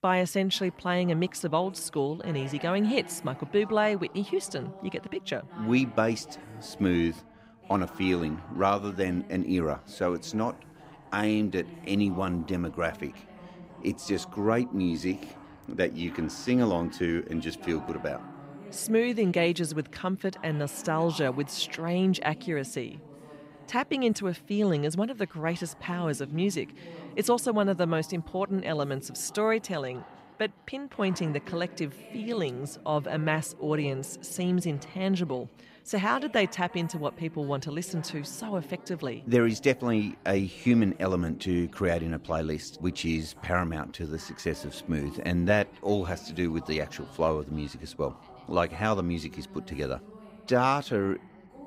by essentially playing a mix of old school and easygoing hits. Michael Bublé, Whitney Houston, you get the picture. We based Smooth. On a feeling rather than an era. So it's not aimed at any one demographic. It's just great music that you can sing along to and just feel good about. Smooth engages with comfort and nostalgia with strange accuracy. Tapping into a feeling is one of the greatest powers of music. It's also one of the most important elements of storytelling. But pinpointing the collective feelings of a mass audience seems intangible. So, how did they tap into what people want to listen to so effectively? There is definitely a human element to creating a playlist, which is paramount to the success of Smooth. And that all has to do with the actual flow of the music as well, like how the music is put together. Data,